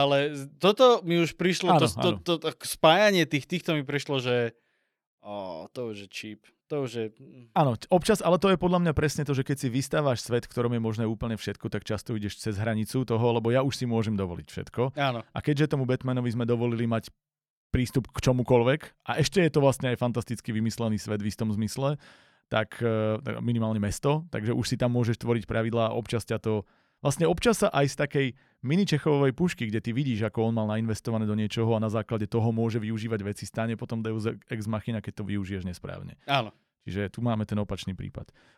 toto mi už prišlo. Do, to, to, to, spájanie tých týchto mi prišlo, že. Áno, oh, to už je číp. Áno, je... občas, ale to je podľa mňa presne to, že keď si vystávaš svet, ktorom je možné úplne všetko, tak často ideš cez hranicu toho, lebo ja už si môžem dovoliť všetko. Ano. A keďže tomu Batmanovi sme dovolili mať prístup k čomukoľvek, a ešte je to vlastne aj fantasticky vymyslený svet v istom zmysle, tak minimálne mesto, takže už si tam môžeš tvoriť pravidlá a občas ťa to... Vlastne občas sa aj z takej Čechovovej pušky, kde ty vidíš, ako on mal nainvestované do niečoho a na základe toho môže využívať veci stane potom deus ex machina, keď to využiješ nesprávne. Áno. Čiže tu máme ten opačný prípad.